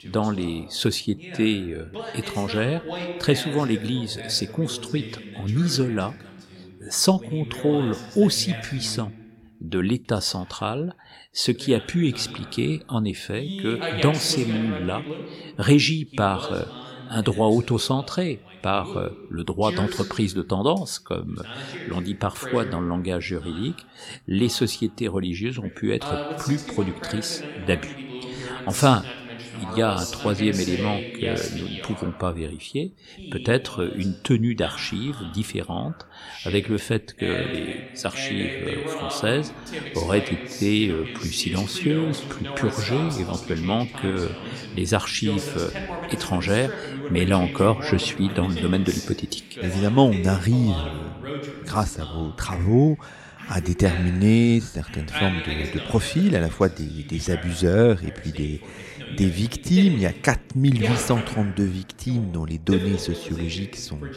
dans les sociétés étrangères, très souvent l'Église s'est construite en isolat, sans contrôle aussi puissant de l'État central, ce qui a pu expliquer en effet que dans ces mondes là, régis par un droit autocentré, par le droit d'entreprise de tendance, comme l'on dit parfois dans le langage juridique, les sociétés religieuses ont pu être plus productrices d'abus. Enfin, il y a un troisième élément que nous ne pouvons pas vérifier peut-être une tenue d'archives différente, avec le fait que les archives françaises auraient été plus silencieuses, plus purgées éventuellement que les archives étrangère, mais là encore, je suis dans le domaine de l'hypothétique. Évidemment, on arrive, grâce à vos travaux, à déterminer certaines formes de, de profils, à la fois des, des abuseurs et puis des, des victimes. Il y a 4832 victimes dont les données sociologiques sont,